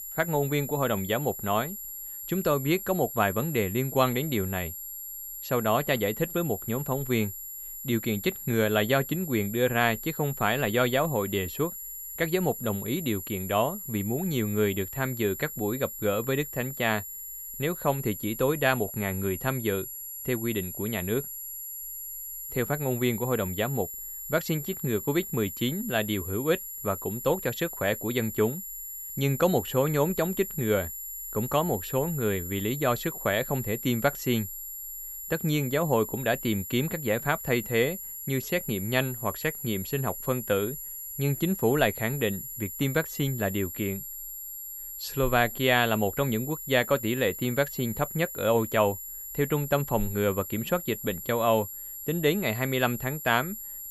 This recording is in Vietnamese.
phát ngôn viên của hội đồng giáo mục nói, chúng tôi biết có một vài vấn đề liên quan đến điều này. Sau đó cha giải thích với một nhóm phóng viên, điều kiện chích ngừa là do chính quyền đưa ra chứ không phải là do giáo hội đề xuất. Các giáo mục đồng ý điều kiện đó vì muốn nhiều người được tham dự các buổi gặp gỡ với Đức Thánh Cha, nếu không thì chỉ tối đa 1.000 người tham dự, theo quy định của nhà nước. Theo phát ngôn viên của hội đồng giáo mục, vắc xin chích ngừa Covid-19 là điều hữu ích và cũng tốt cho sức khỏe của dân chúng. Nhưng có một số nhóm chống chích ngừa, cũng có một số người vì lý do sức khỏe không thể tiêm vắc xin. Tất nhiên, giáo hội cũng đã tìm kiếm các giải pháp thay thế như xét nghiệm nhanh hoặc xét nghiệm sinh học phân tử, nhưng chính phủ lại khẳng định việc tiêm vắc xin là điều kiện. Slovakia là một trong những quốc gia có tỷ lệ tiêm vắc xin thấp nhất ở Âu Châu. Theo Trung tâm Phòng ngừa và Kiểm soát Dịch bệnh châu Âu, tính đến ngày 25 tháng 8,